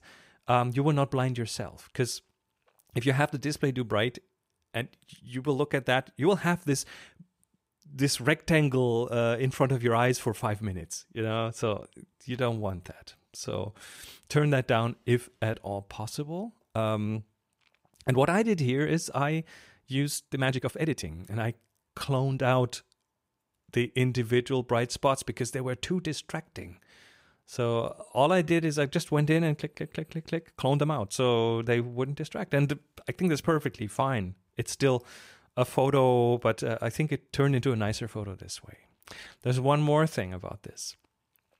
you will not blind yourself because if you have the display too bright and you will look at that, you will have this this rectangle uh, in front of your eyes for five minutes. You know, so you don't want that. So turn that down if at all possible. Um, and what I did here is I used the magic of editing and i cloned out the individual bright spots because they were too distracting so all i did is i just went in and click click click click click cloned them out so they wouldn't distract and the, i think that's perfectly fine it's still a photo but uh, i think it turned into a nicer photo this way there's one more thing about this